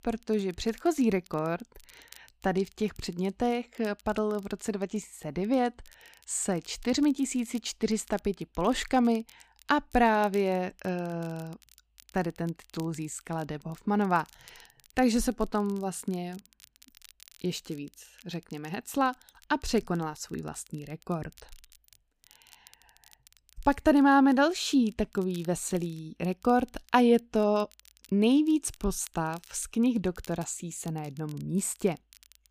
protože předchozí rekord tady v těch předmětech padl v roce 2009 se 4405 položkami a právě tady ten titul získala Deb Hoffmanová. Takže se potom vlastně ještě víc řekněme hecla a překonala svůj vlastní rekord. Pak tady máme další takový veselý rekord a je to nejvíc postav z knih doktora Sýse na jednom místě.